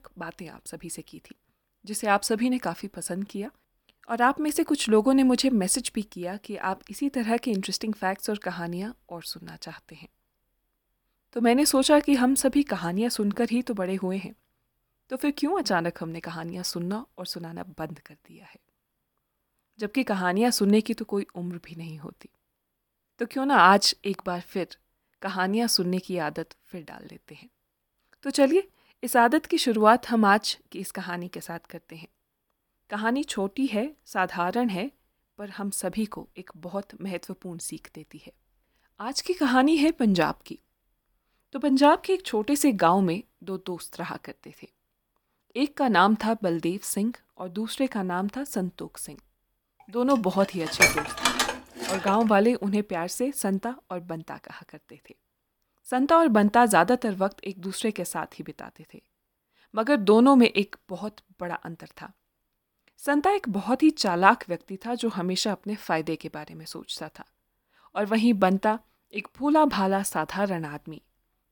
बातें आप सभी से की थी जिसे आप सभी ने काफ़ी पसंद किया और आप में से कुछ लोगों ने मुझे मैसेज भी किया कि आप इसी तरह के इंटरेस्टिंग फैक्ट्स और कहानियाँ और सुनना चाहते हैं तो मैंने सोचा कि हम सभी कहानियाँ सुनकर ही तो बड़े हुए हैं तो फिर क्यों अचानक हमने कहानियाँ सुनना और सुनाना बंद कर दिया है जबकि कहानियाँ सुनने की तो कोई उम्र भी नहीं होती तो क्यों ना आज एक बार फिर कहानियाँ सुनने की आदत फिर डाल देते हैं तो चलिए इस आदत की शुरुआत हम आज की इस कहानी के साथ करते हैं कहानी छोटी है साधारण है पर हम सभी को एक बहुत महत्वपूर्ण सीख देती है आज की कहानी है पंजाब की तो पंजाब के एक छोटे से गांव में दो दोस्त रहा करते थे एक का नाम था बलदेव सिंह और दूसरे का नाम था संतोख सिंह दोनों बहुत ही अच्छे दोस्त थे और गांव वाले उन्हें प्यार से संता और बंता कहा करते थे संता और बंता ज़्यादातर वक्त एक दूसरे के साथ ही बिताते थे मगर दोनों में एक बहुत बड़ा अंतर था संता एक बहुत ही चालाक व्यक्ति था जो हमेशा अपने फायदे के बारे में सोचता था और वहीं बंता एक भूला भाला साधारण आदमी